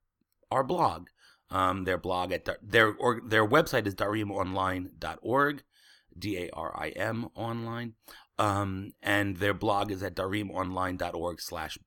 our blog? Um, their blog at their or their website is darimonline.org, D A R I M online. Um, and their blog is at darimonline.org slash